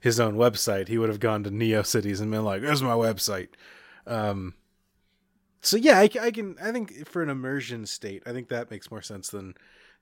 his own website. He would have gone to Neo Cities and been like, there's my website. Um, so, yeah, I, I can, I think for an immersion state, I think that makes more sense than